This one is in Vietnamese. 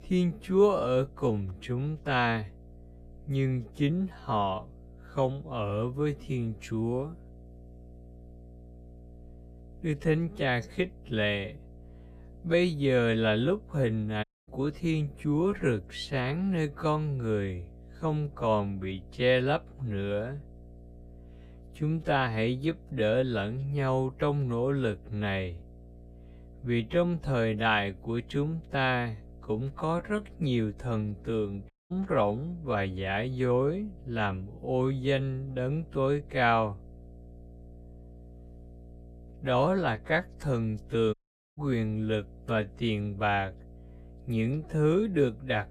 thiên chúa ở cùng chúng ta nhưng chính họ không ở với thiên chúa đức thánh cha khích lệ bây giờ là lúc hình ảnh của thiên chúa rực sáng nơi con người không còn bị che lấp nữa Chúng ta hãy giúp đỡ lẫn nhau trong nỗ lực này. Vì trong thời đại của chúng ta cũng có rất nhiều thần tượng trống rỗng và giả dối làm ô danh đấng tối cao. Đó là các thần tượng quyền lực và tiền bạc, những thứ được